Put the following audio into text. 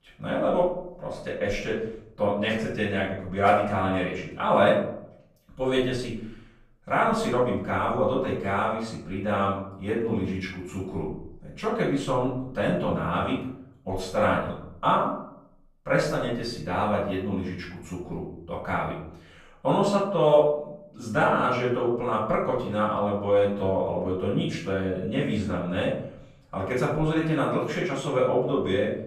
No ne? lebo proste ešte to nechcete nejak akoby radikálne riešiť. Ale poviete si, ráno si robím kávu a do tej kávy si pridám jednu lyžičku cukru. Čo keby som tento návyk odstránil? a prestanete si dávať jednu lyžičku cukru do kávy. Ono sa to zdá, že je to úplná prkotina, alebo je to, alebo je to nič, to je nevýznamné, ale keď sa pozriete na dlhšie časové obdobie,